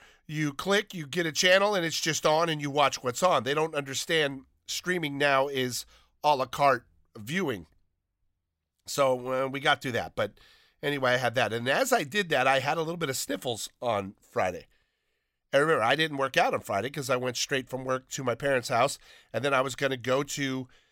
you click you get a channel and it's just on and you watch what's on they don't understand streaming now is a la carte viewing so well, we got through that but anyway i had that and as i did that i had a little bit of sniffles on friday I remember I didn't work out on Friday because I went straight from work to my parents' house. And then I was going to go to